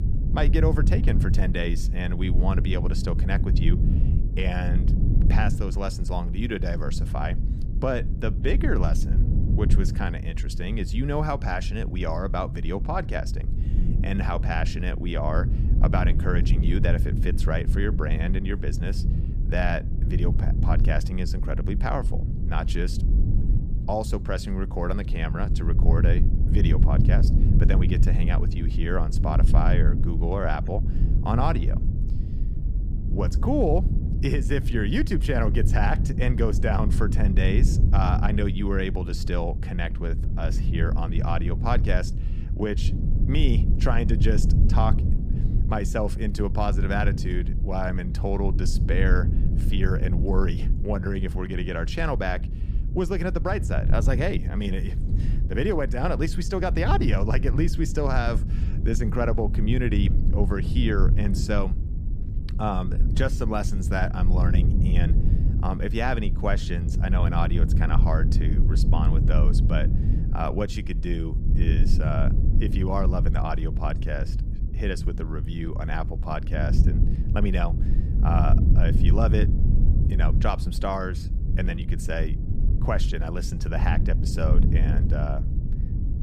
might get overtaken for 10 days and we want to be able to still connect with you. And, pass those lessons along to you to diversify. But the bigger lesson, which was kind of interesting, is you know how passionate we are about video podcasting and how passionate we are about encouraging you that if it fits right for your brand and your business, that video pa- podcasting is incredibly powerful. Not just also pressing record on the camera to record a video podcast, but then we get to hang out with you here on Spotify or Google or Apple on audio. What's cool is if your youtube channel gets hacked and goes down for 10 days uh, i know you were able to still connect with us here on the audio podcast which me trying to just talk myself into a positive attitude while i'm in total despair fear and worry wondering if we're going to get our channel back was looking at the bright side i was like hey i mean if the video went down at least we still got the audio like at least we still have this incredible community over here and so um, just some lessons that I'm learning, and um if you have any questions, I know in audio it's kind of hard to respond with those, but uh what you could do is uh if you are loving the audio podcast, hit us with a review on Apple podcast and let me know uh if you love it, you know, drop some stars and then you could say question I listened to the hacked episode and uh